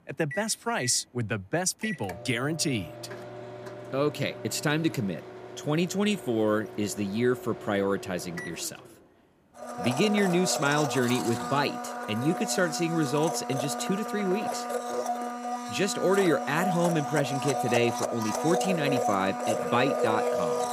at the best price with the best people guaranteed okay it's time to commit 2024 is the year for prioritizing yourself begin your new smile journey with bite and you could start seeing results in just two to three weeks just order your at-home impression kit today for only 14.95 at bite.com